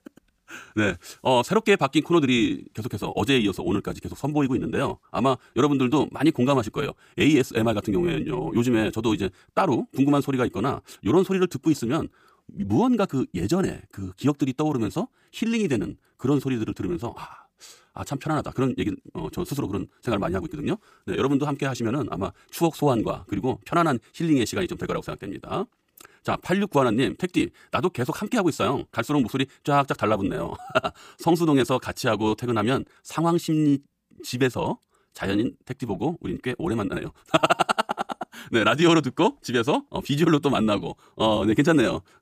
네. 어, 새롭게 바뀐 코너들이 계속해서 어제에 이어서 오늘까지 계속 선보이고 있는데요. 아마 여러분들도 많이 공감하실 거예요. ASMR 같은 경우에는요. 요즘에 저도 이제 따로 궁금한 소리가 있거나 이런 소리를 듣고 있으면 무언가 그 예전에 그 기억들이 떠오르면서 힐링이 되는 그런 소리들을 들으면서, 아, 아, 참, 편안하다. 그런 얘기, 어, 저 스스로 그런 생각을 많이 하고 있거든요. 네, 여러분도 함께 하시면은 아마 추억 소환과 그리고 편안한 힐링의 시간이 좀될 거라고 생각됩니다. 자, 8691님, 택디 나도 계속 함께 하고 있어요. 갈수록 목소리 쫙쫙 달라붙네요. 성수동에서 같이 하고 퇴근하면 상황 심리 집에서 자연인 택디 보고 우린 꽤 오래 만나요. 네 네, 라디오로 듣고 집에서 어, 비주얼로 또 만나고. 어, 네, 괜찮네요.